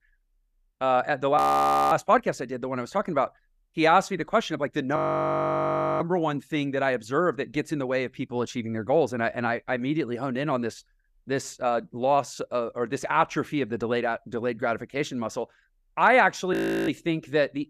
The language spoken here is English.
uh, at the last podcast I did, the one I was talking about, he asked me the question of like the number one thing that I observe that gets in the way of people achieving their goals, and I, and I immediately honed in on this, this uh, loss uh, or this atrophy of the delayed, delayed gratification muscle. I actually think that the